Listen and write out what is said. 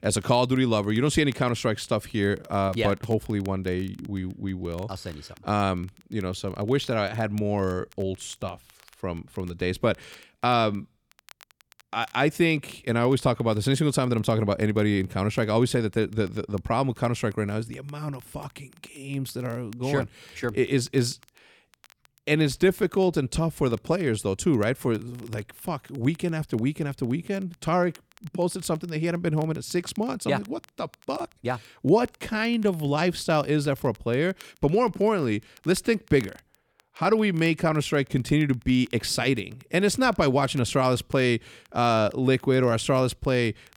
as a Call of Duty lover, you don't see any Counter Strike stuff here. Uh, yeah. But hopefully, one day we we will. I'll send you some. Um, you know, so I wish that I had more old stuff from from the days. But um, I, I think, and I always talk about this. Any single time that I'm talking about anybody in Counter Strike, I always say that the the, the problem with Counter Strike right now is the amount of fucking games that are going. Sure, is, sure. Is is. And it's difficult and tough for the players though too, right? For like fuck, weekend after weekend after weekend, Tariq posted something that he hadn't been home in six months. I'm yeah. like, what the fuck? Yeah. What kind of lifestyle is that for a player? But more importantly, let's think bigger. How do we make Counter Strike continue to be exciting? And it's not by watching Astralis play uh, liquid or Astralis play